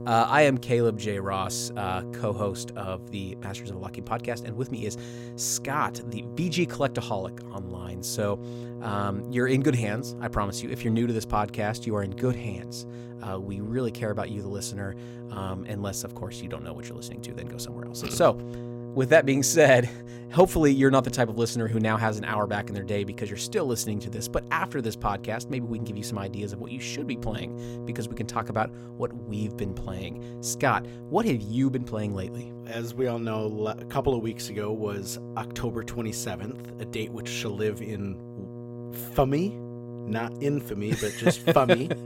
I am Caleb J. Ross, uh, co-host of the Masters of Unlocking Podcast, and with me is Scott, the BG Collectaholic online. So um, you're in good hands. I promise you. If you're new to this podcast, you are in good hands. Uh, we really care about you, the listener, um, unless, of course, you don't know what you're listening to, then go somewhere else. So, with that being said, hopefully, you're not the type of listener who now has an hour back in their day because you're still listening to this. But after this podcast, maybe we can give you some ideas of what you should be playing because we can talk about what we've been playing. Scott, what have you been playing lately? As we all know, a couple of weeks ago was October 27th, a date which shall live in Fummy not infamy but just fummy